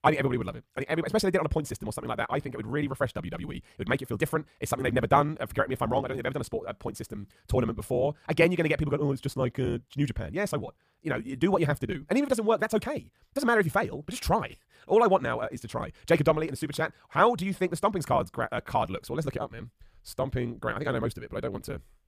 I think everybody would love it. I think everybody, especially they did it on a point system or something like that, I think it would really refresh WWE. It would make it feel different. It's something they've never done. Uh, correct me if I'm wrong. I don't think they've ever done a sport a point system tournament before. Again, you're going to get people going, oh, it's just like uh, New Japan. Yeah, so what? You know, you do what you have to do. And even if it doesn't work, that's okay. It doesn't matter if you fail, but just try. All I want now uh, is to try. Jacob Domily in the Super Chat how do you think the stomping's gra- uh, card looks well let's look it up man stomping ground i think i know most of it but i don't want to